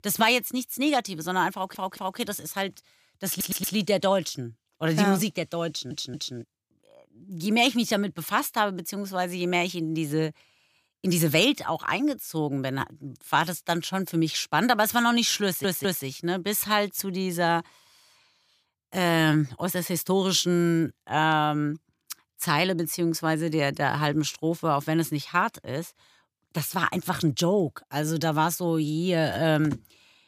das war jetzt nichts Negatives, sondern einfach, okay, das ist halt das Lied der Deutschen oder die Musik der Deutschen. Je mehr ich mich damit befasst habe, beziehungsweise je mehr ich in diese. In diese Welt auch eingezogen bin, war das dann schon für mich spannend, aber es war noch nicht schlüssig. Ne? Bis halt zu dieser ähm, aus der historischen ähm, Zeile, beziehungsweise der, der halben Strophe, auch wenn es nicht hart ist, das war einfach ein Joke. Also da war so je, ähm,